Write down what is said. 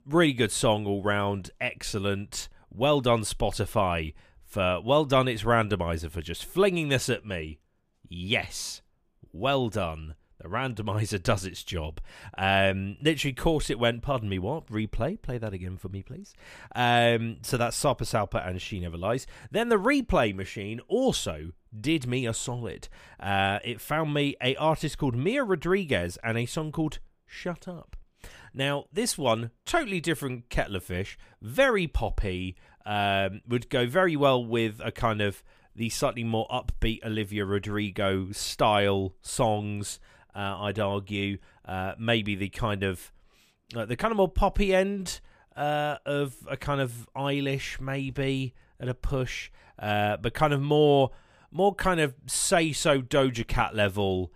really good song all round, excellent, well done, Spotify, for, well done, it's Randomizer, for just flinging this at me. Yes, well done. The randomizer does its job. Um, literally course, it went, pardon me what? Replay? Play that again for me, please. Um, so that's Sapa Salpa and She Never Lies. Then the replay machine also did me a solid. Uh, it found me an artist called Mia Rodriguez and a song called Shut Up. Now this one, totally different Kettlerfish, very poppy, um, would go very well with a kind of the slightly more upbeat Olivia Rodrigo style songs. Uh, I'd argue uh, maybe the kind of uh, the kind of more poppy end uh, of a kind of Eilish maybe and a push, uh, but kind of more more kind of say so Doja Cat level,